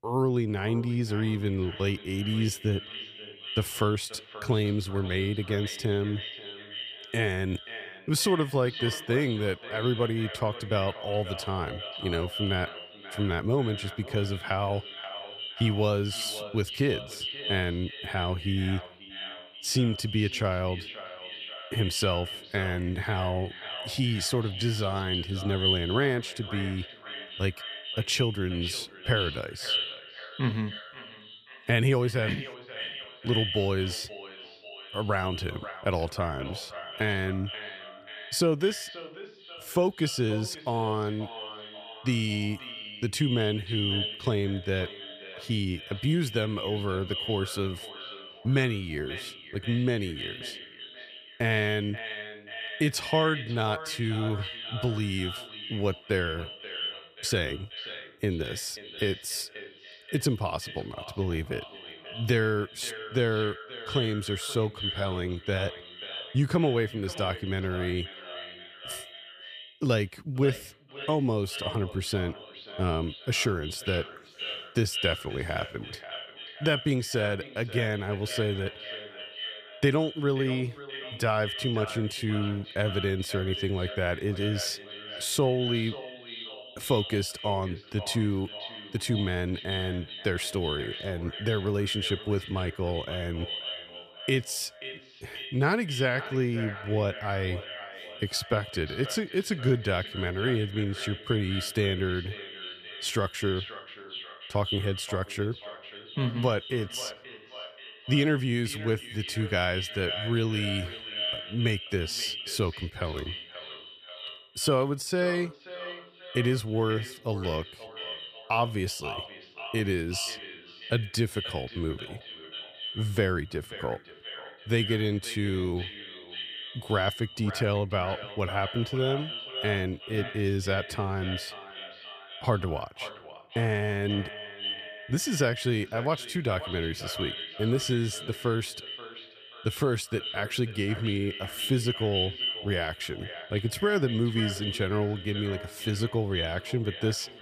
early 90s or even late 80s that the first claims were made against him and it was sort of like this thing that everybody talked about all the time you know from that from that moment just because of how he was with kids and how he seemed to be a child Himself and how he sort of designed his Neverland ranch to be like a children's paradise. Mm-hmm. And he always had little boys around him at all times. and so this focuses on the the two men who claimed that he abused them over the course of many years, like many years and it's hard not to believe what they're saying in this it's it's impossible not to believe it their their claims are so compelling that you come away from this documentary th- like with almost 100% um assurance that this definitely happened that being said again i will say that they don't really dive too much into evidence or anything like that it is solely focused on the two the two men and their story and their relationship with michael and it's not exactly what i expected it's a it's a good documentary it means your pretty standard structure talking head structure mm-hmm. but it's the interviews with the two guys that really make this so compelling. So, I would say it is worth a look. Obviously, it is a difficult movie, very difficult. They get into graphic detail about what happened to them, and it is at times hard to watch. And this is actually, I watched two documentaries this week, and this is the first, the first that actually gave me a physical reaction. Like, it's rare that movies in general will give me like a physical reaction, but this,